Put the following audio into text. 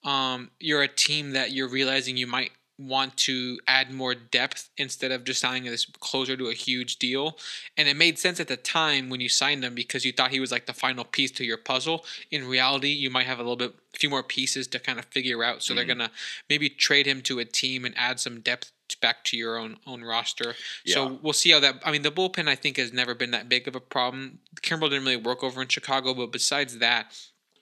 um you're a team that you're realizing you might want to add more depth instead of just signing this closer to a huge deal. And it made sense at the time when you signed them because you thought he was like the final piece to your puzzle. In reality, you might have a little bit a few more pieces to kind of figure out. So mm-hmm. they're gonna maybe trade him to a team and add some depth back to your own own roster. Yeah. So we'll see how that I mean the bullpen I think has never been that big of a problem. Campbell didn't really work over in Chicago, but besides that